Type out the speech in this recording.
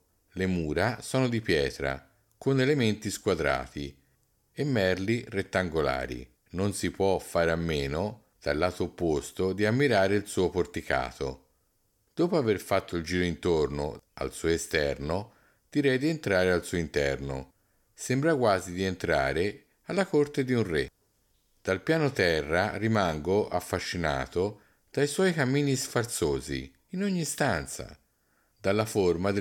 Le mura sono di pietra, con elementi squadrati e merli rettangolari. Non si può fare a meno, dal lato opposto, di ammirare il suo porticato. Dopo aver fatto il giro intorno al suo esterno, direi di entrare al suo interno. Sembra quasi di entrare alla corte di un re. Dal piano terra rimango affascinato dai suoi cammini sfarzosi in ogni stanza, dalla forma